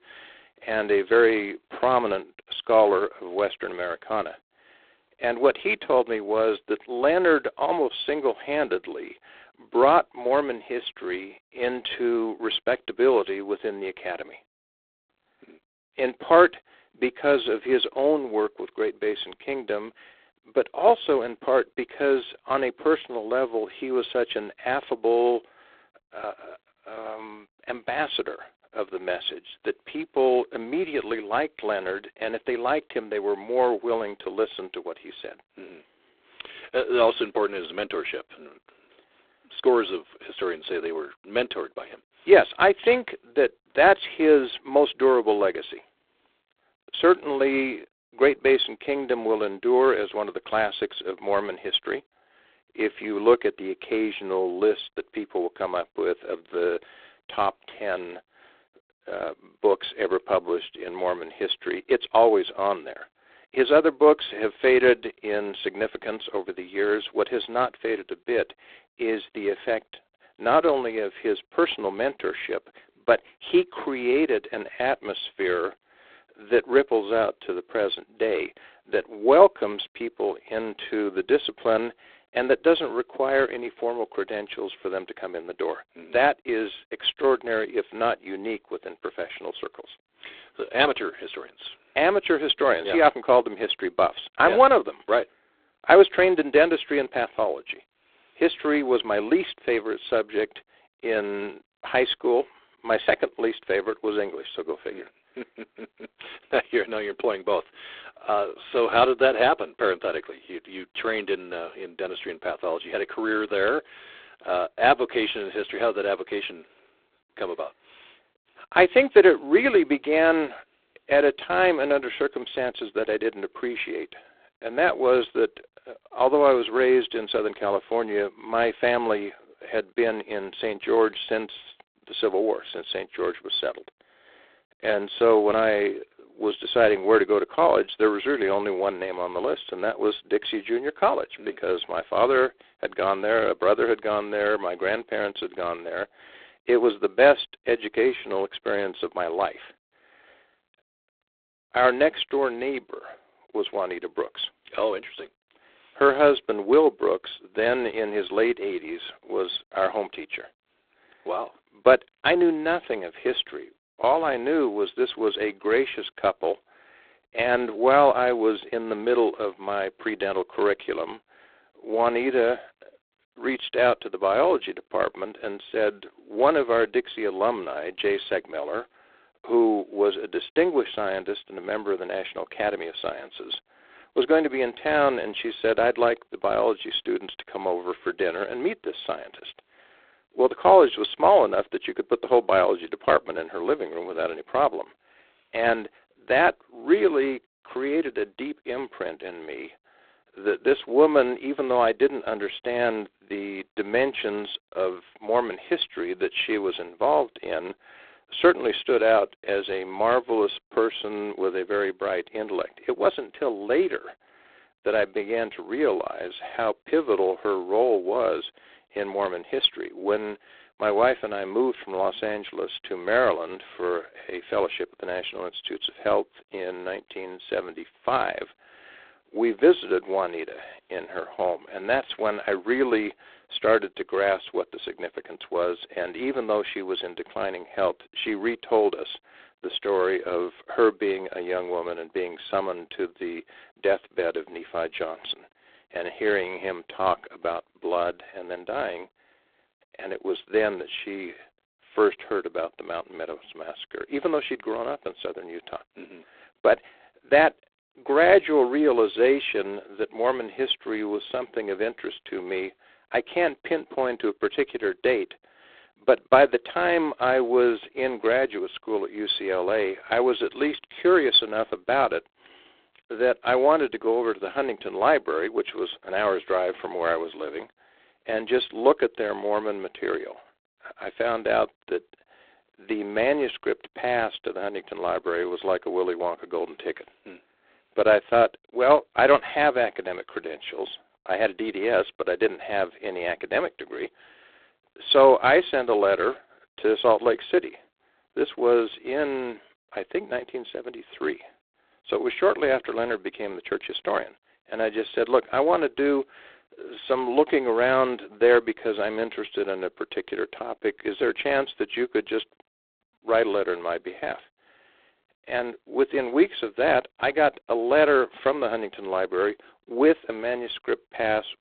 and a very prominent scholar of western americana and what he told me was that Leonard almost single handedly brought Mormon history into respectability within the academy. Mm-hmm. In part because of his own work with Great Basin Kingdom, but also in part because, on a personal level, he was such an affable uh, um, ambassador. Of the message that people immediately liked Leonard, and if they liked him, they were more willing to listen to what he said. Mm-hmm. Uh, also, important is mentorship. And scores of historians say they were mentored by him. Yes, I think that that's his most durable legacy. Certainly, Great Basin Kingdom will endure as one of the classics of Mormon history if you look at the occasional list that people will come up with of the top 10. Uh, books ever published in Mormon history. It's always on there. His other books have faded in significance over the years. What has not faded a bit is the effect not only of his personal mentorship, but he created an atmosphere that ripples out to the present day that welcomes people into the discipline. And that doesn't require any formal credentials for them to come in the door. Mm. That is extraordinary, if not unique, within professional circles. So amateur historians. Amateur historians. Yeah. He often called them history buffs. I'm yeah. one of them. Right. I was trained in dentistry and pathology. History was my least favorite subject in high school. My second least favorite was English, so go figure. Mm. now, you're, now you're employing both. Uh, so how did that happen, parenthetically? you, you trained in, uh, in dentistry and pathology. had a career there. Uh, avocation in history, how did that avocation come about? i think that it really began at a time and under circumstances that i didn't appreciate, and that was that uh, although i was raised in southern california, my family had been in st. george since the civil war, since st. george was settled. And so, when I was deciding where to go to college, there was really only one name on the list, and that was Dixie Junior College, mm. because my father had gone there, a brother had gone there, my grandparents had gone there. It was the best educational experience of my life. Our next door neighbor was Juanita Brooks. Oh, interesting. Her husband, Will Brooks, then in his late 80s, was our home teacher. Wow. But I knew nothing of history. All I knew was this was a gracious couple, and while I was in the middle of my pre-dental curriculum, Juanita reached out to the biology department and said, One of our Dixie alumni, Jay Segmiller, who was a distinguished scientist and a member of the National Academy of Sciences, was going to be in town, and she said, I'd like the biology students to come over for dinner and meet this scientist. Well, the college was small enough that you could put the whole biology department in her living room without any problem. And that really created a deep imprint in me that this woman, even though I didn't understand the dimensions of Mormon history that she was involved in, certainly stood out as a marvelous person with a very bright intellect. It wasn't until later that I began to realize how pivotal her role was. In Mormon history. When my wife and I moved from Los Angeles to Maryland for a fellowship at the National Institutes of Health in 1975, we visited Juanita in her home. And that's when I really started to grasp what the significance was. And even though she was in declining health, she retold us the story of her being a young woman and being summoned to the deathbed of Nephi Johnson. And hearing him talk about blood and then dying. And it was then that she first heard about the Mountain Meadows Massacre, even though she'd grown up in southern Utah. Mm-hmm. But that gradual realization that Mormon history was something of interest to me, I can't pinpoint to a particular date. But by the time I was in graduate school at UCLA, I was at least curious enough about it. That I wanted to go over to the Huntington Library, which was an hour's drive from where I was living, and just look at their Mormon material. I found out that the manuscript passed to the Huntington Library was like a Willy Wonka golden ticket. Hmm. But I thought, well, I don't have academic credentials. I had a DDS, but I didn't have any academic degree. So I sent a letter to Salt Lake City. This was in, I think, 1973 so it was shortly after leonard became the church historian and i just said look i want to do some looking around there because i'm interested in a particular topic is there a chance that you could just write a letter in my behalf. and within weeks of that i got a letter from the huntington library with a manuscript pass